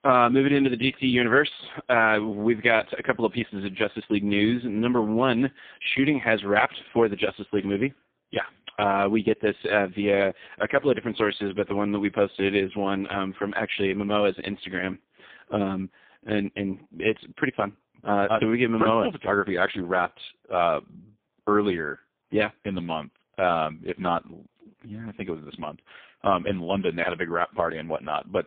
moving into the DC universe, uh, we've got a couple of pieces of Justice League news. Number one, shooting has wrapped for the Justice League movie. Yeah, uh, we get this uh, via a couple of different sources, but the one that we posted is one um, from actually Momoa's Instagram, um, and and it's pretty fun. Uh, So we get. Uh, Principal photography actually wrapped uh, earlier, yeah, in the month. Um, If not, yeah, I think it was this month. Um, In London, they had a big wrap party and whatnot.